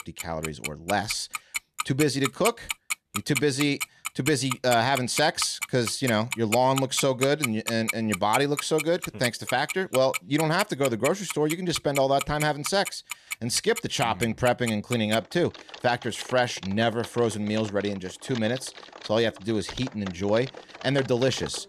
calories or less. Too busy to cook. you're too busy too busy uh, having sex because you know your lawn looks so good and you, and, and your body looks so good thanks to factor. Well, you don't have to go to the grocery store. you can just spend all that time having sex. And skip the chopping, mm. prepping, and cleaning up too. Factors fresh, never frozen meals ready in just two minutes. So all you have to do is heat and enjoy. And they're delicious.